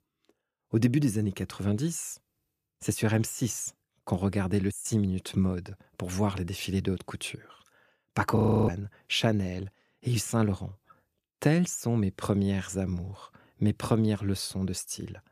Au début des années 90, c'est sur M6. Qu'on regardait le 6 minutes mode pour voir les défilés de haute couture. Paco Rabanne, Chanel et Yves Saint-Laurent. Tels sont mes premières amours, mes premières leçons de style,